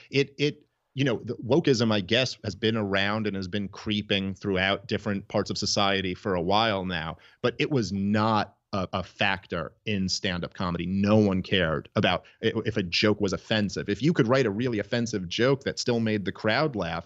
it it you know, the wokeism, I guess, has been around and has been creeping throughout different parts of society for a while now, but it was not. A, a factor in stand-up comedy no one cared about it, if a joke was offensive if you could write a really offensive joke that still made the crowd